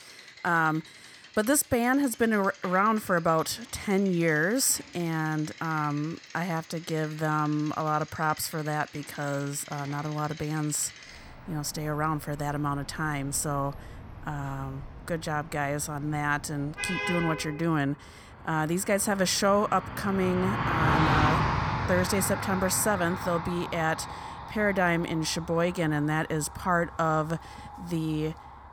Um, but this band has been around for about ten years, and um, I have to give them a lot of props for that because uh, not a lot of bands. You know, stay around for that amount of time. So, um, good job, guys, on that and keep doing what you're doing. Uh, these guys have a show upcoming on uh, Thursday, September 7th. They'll be at Paradigm in Sheboygan, and that is part of the